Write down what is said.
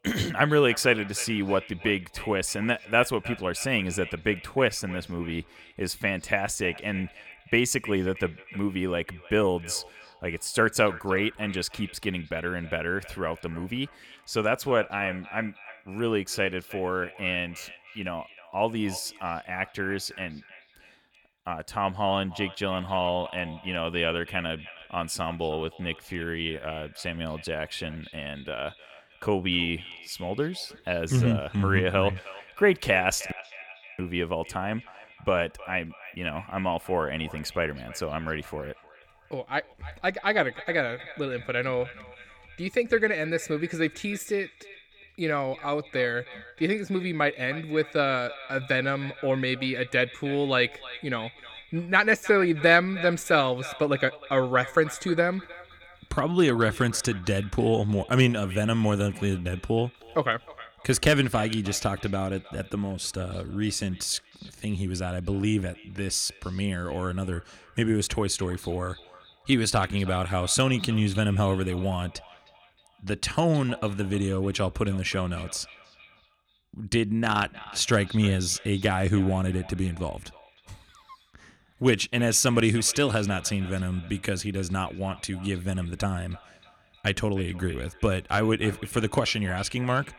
i'm really excited to see what the big twist and that, that's what people are saying is that the big twist in this movie is fantastic and basically that the movie like builds like it starts out great and just keeps getting better and better throughout the movie. So that's what I'm I'm really excited for. And, you know, all these uh, actors and uh, Tom Holland, Jake Gyllenhaal, and, you know, the other kind of ensemble with Nick Fury, uh, Samuel L. Jackson, and uh, Kobe Smulders as mm-hmm. uh, Maria mm-hmm. Hill. Great cast. Movie of all time. But I'm, you know, I'm all for anything Spider Man. So I'm ready for it oh i, I, I got a, I got a little input i know do you think they're going to end this movie because they've teased it you know out there do you think this movie might end with a, a venom or maybe a deadpool like you know not necessarily them themselves but like a, a reference to them probably a reference to deadpool more i mean a venom more likely than deadpool okay because kevin feige just talked about it at the most uh, recent thing he was at i believe at this premiere or another maybe it was toy story 4 he was talking about how sony can use venom however they want the tone of the video which i'll put in the show notes did not strike me as a guy who wanted it to be involved which and as somebody who still has not seen venom because he does not want to give venom the time i totally agree with but i would if, if for the question you're asking mark